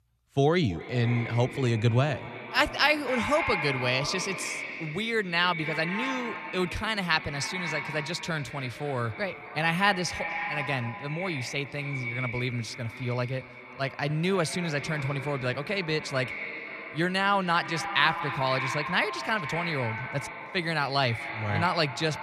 for you in hopefully a good way I th- I would hope a good way. It's just it's weird now because I knew it would kind of happen as soon as I because I just turned 24. Right. And I had this whole and again the more you say things you're gonna believe them. It's just gonna feel like it. Like I knew as soon as I turned 24 would be like okay bitch like, you're now not just after college. It's like now you're just kind of a 20 year old that's figuring out life. Right. You're not like just